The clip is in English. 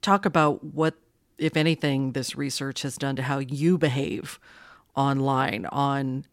talk about what if anything this research has done to how you behave online on